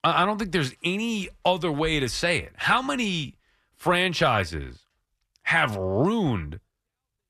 I don't think there's any other way to say it. How many franchises have ruined